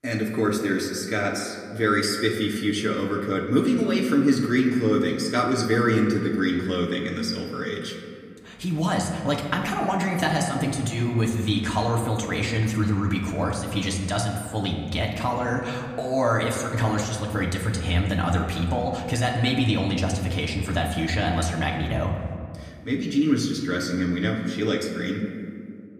And of course, there's Scott's very spiffy fuchsia overcoat. Moving away from his green clothing, Scott was very into the green clothing in the Silver Age. He was. Like, I'm kind of wondering if that has something to do with the color filtration through the ruby quartz, if he just doesn't fully get color, or if certain colors just look very different to him than other people, because that may be the only justification for that fuchsia, unless you're Magneto. Maybe Jean was just dressing him. We know she likes green.